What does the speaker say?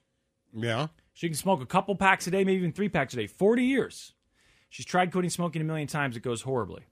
Yeah. She can smoke a couple packs a day, maybe even three packs a day. 40 years. She's tried quitting smoking a million times, it goes horribly.